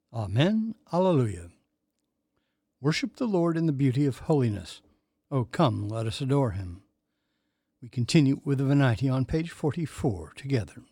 Amen. Alleluia. Worship the Lord in the beauty of holiness. O come, let us adore him. We continue with the Vanity on page 44 together.